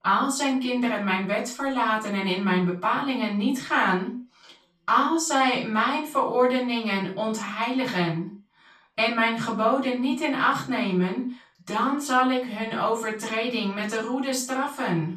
Als zijn kinderen mijn wet verlaten en in mijn bepalingen niet gaan, als zij mijn verordeningen ontheiligen en mijn geboden niet in acht nemen, dan zal ik hun overtreding met de roede straffen.